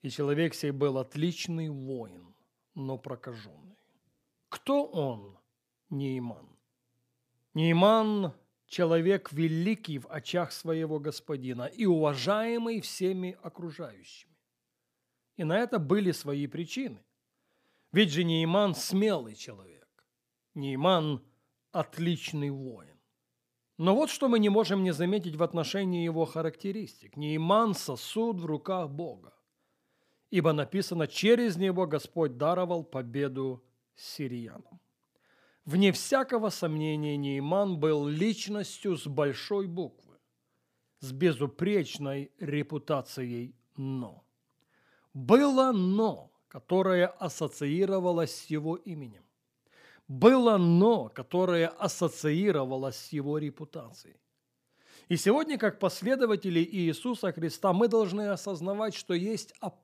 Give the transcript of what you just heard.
И человек сей был отличный воин, но прокаженный. Кто он, неиман? Неиман человек великий в очах своего господина и уважаемый всеми окружающими. И на это были свои причины. Ведь же неиман смелый человек. Неиман отличный воин. Но вот что мы не можем не заметить в отношении его характеристик. Неиман сосуд в руках Бога ибо написано, через него Господь даровал победу сириянам. Вне всякого сомнения Нейман был личностью с большой буквы, с безупречной репутацией «но». Было «но», которое ассоциировалось с его именем. Было «но», которое ассоциировалось с его репутацией. И сегодня, как последователи Иисуса Христа, мы должны осознавать, что есть